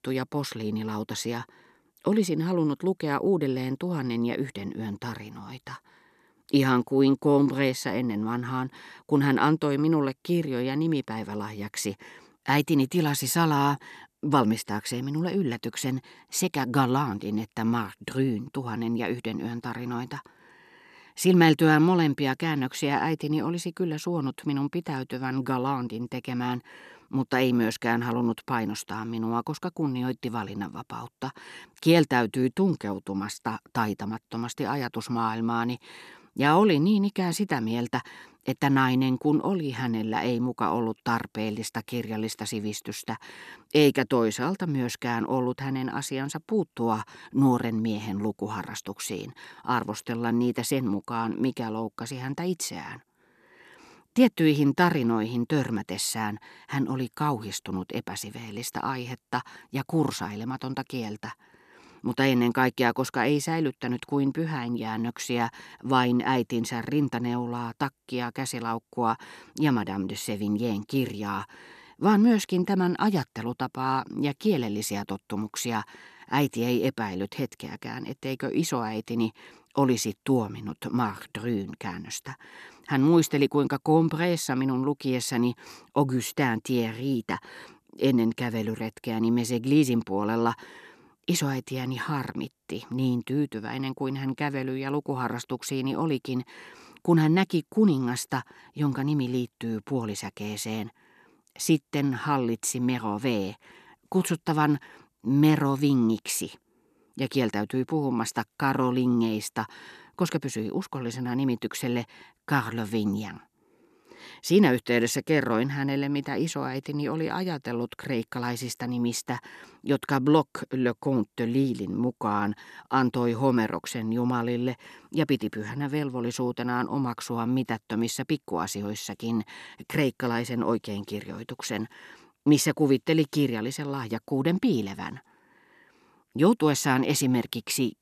posliinilautasia, olisin halunnut lukea uudelleen tuhannen ja yhden yön tarinoita. Ihan kuin kompreissa ennen vanhaan, kun hän antoi minulle kirjoja nimipäivälahjaksi, äitini tilasi salaa valmistaakseen minulle yllätyksen sekä Galandin että Mardryn tuhannen ja yhden yön tarinoita. Silmäiltyään molempia käännöksiä äitini olisi kyllä suonut minun pitäytyvän Galandin tekemään, mutta ei myöskään halunnut painostaa minua, koska kunnioitti valinnanvapautta. Kieltäytyi tunkeutumasta taitamattomasti ajatusmaailmaani, ja oli niin ikään sitä mieltä, että nainen kun oli, hänellä ei muka ollut tarpeellista kirjallista sivistystä, eikä toisaalta myöskään ollut hänen asiansa puuttua nuoren miehen lukuharrastuksiin, arvostella niitä sen mukaan, mikä loukkasi häntä itseään. Tiettyihin tarinoihin törmätessään hän oli kauhistunut epäsiveellistä aihetta ja kursailematonta kieltä mutta ennen kaikkea, koska ei säilyttänyt kuin pyhäinjäännöksiä, vain äitinsä rintaneulaa, takkia, käsilaukkua ja Madame de Sevignén kirjaa, vaan myöskin tämän ajattelutapaa ja kielellisiä tottumuksia äiti ei epäillyt hetkeäkään, etteikö isoäitini olisi tuominut Marc käännöstä. Hän muisteli, kuinka kompreessa minun lukiessani Augustin riitä ennen kävelyretkeäni Meseglisin puolella Isoäitiäni harmitti, niin tyytyväinen kuin hän kävely- ja lukuharrastuksiini olikin, kun hän näki kuningasta, jonka nimi liittyy puolisäkeeseen. Sitten hallitsi Merovee kutsuttavan Merovingiksi ja kieltäytyi puhumasta Karolingeista, koska pysyi uskollisena nimitykselle Karlovinjan. Siinä yhteydessä kerroin hänelle, mitä isoäitini oli ajatellut kreikkalaisista nimistä, jotka Block le Comte de Liilin mukaan antoi Homeroksen jumalille ja piti pyhänä velvollisuutenaan omaksua mitättömissä pikkuasioissakin kreikkalaisen oikeinkirjoituksen, missä kuvitteli kirjallisen lahjakkuuden piilevän. Joutuessaan esimerkiksi